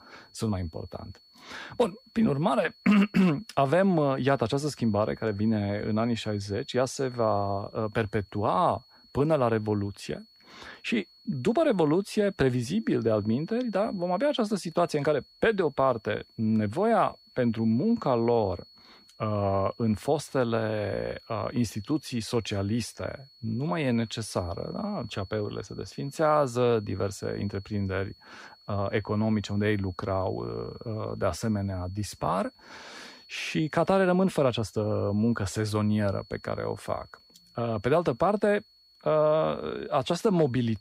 sunt mai important Bun, prin urmare avem, iată, această schimbare care vine în anii 60 ea se va perpetua până la Revoluție și după Revoluție, previzibil de da, vom avea această situație în care, pe de o parte, nevoia pentru munca lor uh, în fostele uh, instituții socialiste nu mai e necesară. Da? CAP-urile se desfințează, diverse întreprinderi uh, economice unde ei lucrau uh, de asemenea dispar și Catare rămân fără această muncă sezonieră pe care o fac. Uh, pe de altă parte, Uh, această